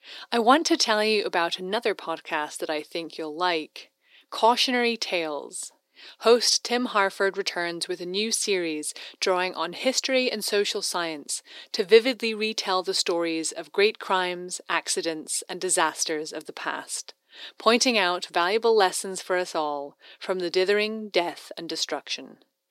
I want to tell you about another podcast that I think you'll like Cautionary Tales. Host Tim Harford returns with a new series drawing on history and social science to vividly retell the stories of great crimes, accidents, and disasters of the past, pointing out valuable lessons for us all from the dithering death and destruction.